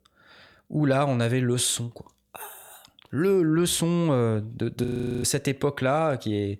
où là on avait le son. quoi. Le, le son euh, de, de cette époque-là, qui est